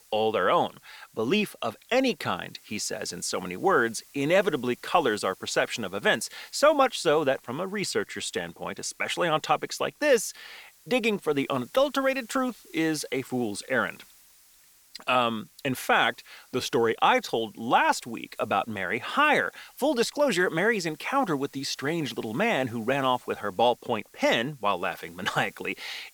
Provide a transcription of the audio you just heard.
all their own. Belief of any kind, he says in so many words, inevitably colors our perception of events, so much so that from a researcher's standpoint, especially on topics like this, digging for the unadulterated truth is a fool's errand. Um, in fact, the story I told last week about Mary hire. Full disclosure Mary's encounter with the strange little man who ran off with her ballpoint pen while laughing maniacally